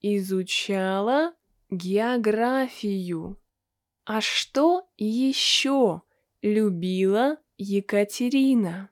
изучала географию. А что еще? Любила Екатерина.